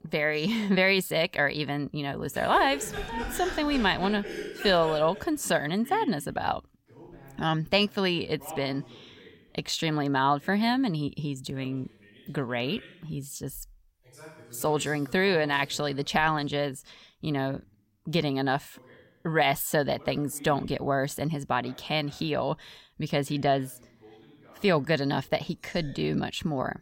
very very sick or even you know lose their lives that's something we might want to feel a little concern and sadness about um thankfully it's been extremely mild for him and he he's doing great he's just soldiering through and actually the challenge is you know getting enough rest so that things don't get worse and his body can heal because he does feel good enough that he could do much more